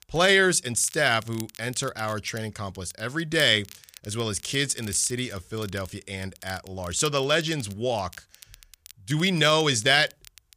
players and staff who enter our training complex every day as well as kids in the city of Philadelphia and at large so the legends walk do we know is that